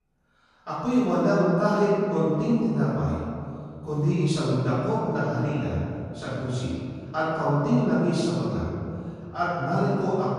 Ako'y walang kahit munting tinapay, kundi isang dakot na harina sa gusi at kaunting langis sa banga at narito